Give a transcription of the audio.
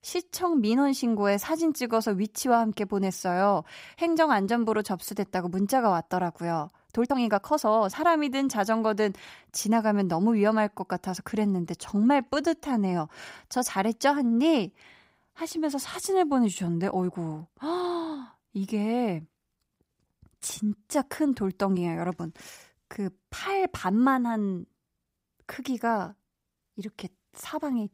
시청 민원 신고에 사진 찍어서 위치와 함께 보냈어요. 행정안전부로 접수됐다고 문자가 왔더라고요. 돌덩이가 커서 사람이든 자전거든 지나가면 너무 위험할 것 같아서 그랬는데 정말 뿌듯하네요. 저 잘했죠? 한니 하시면서 사진을 보내 주셨는데 어이아 이게 진짜 큰 돌덩이에요, 여러분. 그팔반 만한 크기가 이렇게 사방에